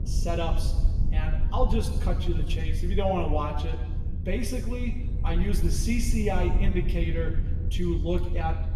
setups, and I'll just cut you the chase. If you don't want to watch it, Basically, I use the CCI indicator to look at